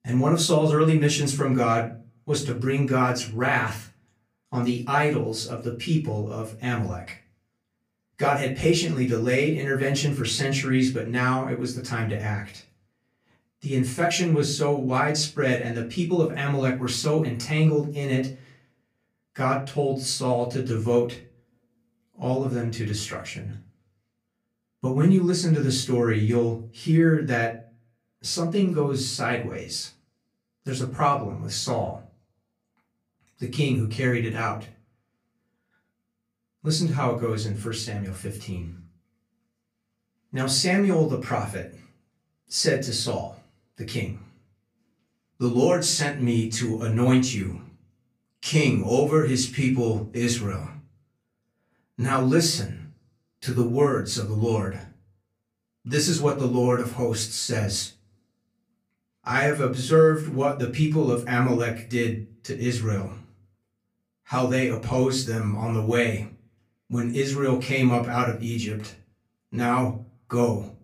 And one of Saul's early missions from God was to bring God's wrath. On the idols of the people of Amalek. God had patiently delayed intervention for centuries, but now it was the time to act. The infection was so widespread and the people of Amalek were so entangled in it, God told Saul to devote all of them to destruction. But when you listen to the story, you'll hear that something goes sideways. There's a problem with Saul the king who carried it out listen to how it goes in 1st samuel 15 now samuel the prophet said to saul the king the lord sent me to anoint you king over his people israel now listen to the words of the lord this is what the lord of hosts says i have observed what the people of amalek did to israel how they opposed them on the way when Israel came up out of Egypt. Now go